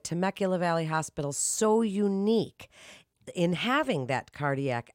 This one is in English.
Temecula Valley Hospital so unique in having that cardiac